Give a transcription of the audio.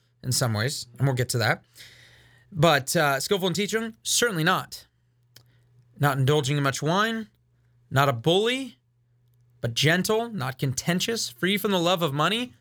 in some ways, and we'll get to that. But uh, skillful in teaching? Certainly not. Not indulging in much wine. Not a bully, but gentle, not contentious, free from the love of money